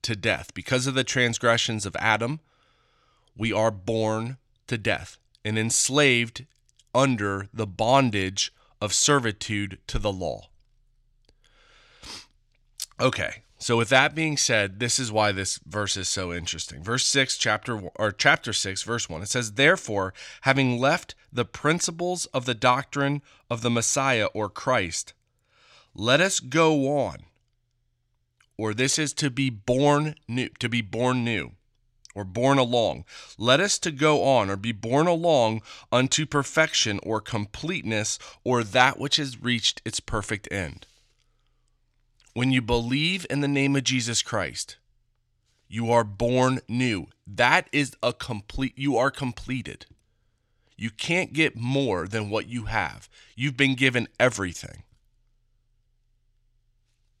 to death. Because of the transgressions of Adam, we are born to death and enslaved under the bondage of servitude to the law. Okay. So with that being said, this is why this verse is so interesting. Verse 6, chapter or chapter 6, verse 1. It says, "Therefore, having left the principles of the doctrine of the Messiah or Christ, let us go on." Or this is to be born new, to be born new, or born along. Let us to go on or be born along unto perfection or completeness or that which has reached its perfect end. When you believe in the name of Jesus Christ, you are born new. That is a complete, you are completed. You can't get more than what you have. You've been given everything.